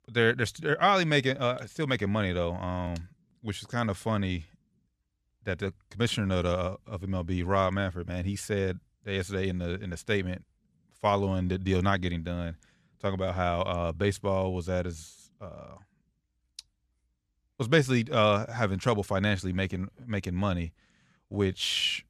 but they're they're st- they making uh still making money though um, which is kind of funny that the commissioner of the, of m l b rob manford man he said yesterday in the in the statement following the deal not getting done, talking about how uh baseball was at his uh was basically uh, having trouble financially making making money, which